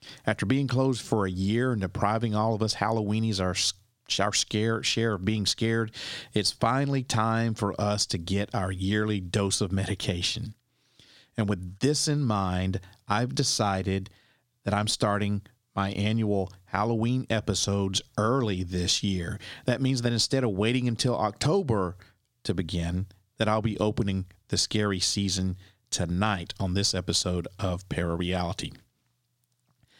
After being closed for a year and depriving all of us Halloweenies our scare, share of being scared, it's finally time for us to get our yearly dose of medication. And with this in mind, I've decided that I'm starting my annual Halloween episodes early this year. That means that instead of waiting until October to begin, that I'll be opening the Scary Season tonight on this episode of parareality